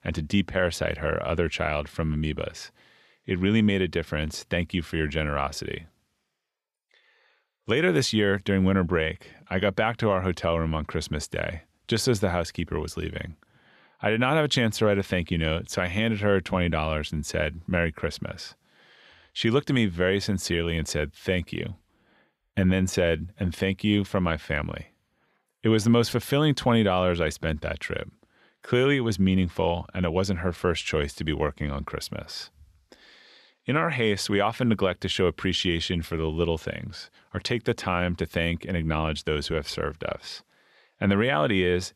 and to de parasite her other child from amoebas it really made a difference thank you for your generosity later this year during winter break i got back to our hotel room on christmas day just as the housekeeper was leaving i did not have a chance to write a thank you note so i handed her $20 and said merry christmas she looked at me very sincerely and said thank you and then said and thank you from my family it was the most fulfilling $20 i spent that trip clearly it was meaningful and it wasn't her first choice to be working on christmas in our haste, we often neglect to show appreciation for the little things or take the time to thank and acknowledge those who have served us. And the reality is,